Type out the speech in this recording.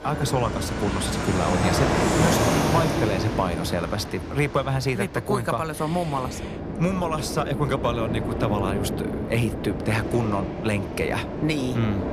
aika solakassa kunnossa se kyllä on ja se myös vaihtelee se paino selvästi, riippuen vähän siitä, Lippa, että kuinka... kuinka, paljon se on mummalassa mummolassa ja kuinka paljon on niinku tavallaan just ehitty tehdä kunnon lenkkejä. Niin.